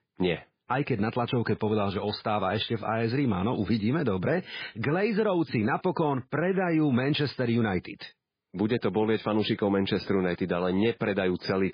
Nie aj keď na tlačovke povedal, že ostáva ešte v AS Rím, áno, uvidíme, dobre. Glazerovci napokon predajú Manchester United. Bude to bolieť fanúšikov Manchester United, ale nepredajú celý